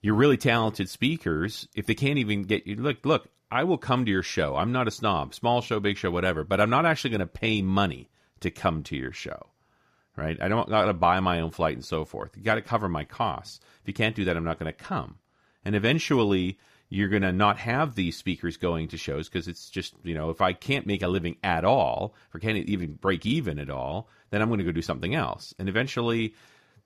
you're really talented speakers if they can't even get you look look i will come to your show i'm not a snob small show big show whatever but i'm not actually going to pay money to come to your show right i don't got to buy my own flight and so forth you got to cover my costs if you can't do that i'm not going to come and eventually you're going to not have these speakers going to shows because it's just, you know, if I can't make a living at all, or can't even break even at all, then I'm going to go do something else. And eventually,